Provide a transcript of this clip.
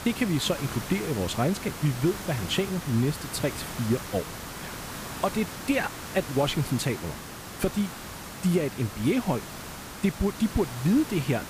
Det kan vi så inkludere i vores regnskab. Vi ved, hvad han tjener de næste 3-4 år. Ja. Og det er der, at Washington taber mig. Fordi de er et NBA-hold. De, burde, de burde vide det her.